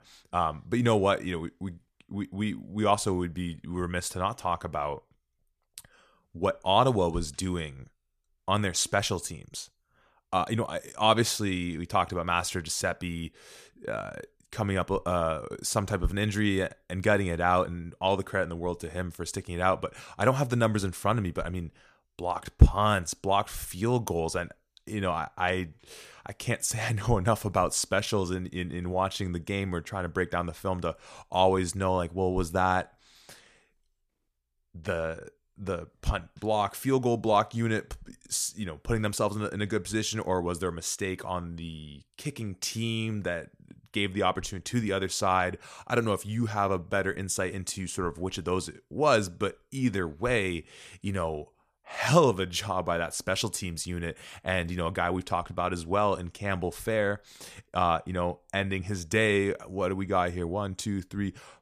Um, but you know what, you know, we we we we also would be remiss to not talk about what Ottawa was doing on their special teams. Uh, you know, obviously we talked about Master Giuseppe. Uh, Coming up, uh, some type of an injury and gutting it out, and all the credit in the world to him for sticking it out. But I don't have the numbers in front of me. But I mean, blocked punts, blocked field goals, and you know, I, I, I can't say I know enough about specials in, in in watching the game or trying to break down the film to always know like, well, was that the the punt block, field goal block unit, you know, putting themselves in a, in a good position, or was there a mistake on the kicking team that? gave the opportunity to the other side. I don't know if you have a better insight into sort of which of those it was, but either way, you know hell of a job by that special teams unit, and you know a guy we've talked about as well in campbell fair uh, you know ending his day what do we got here one two three,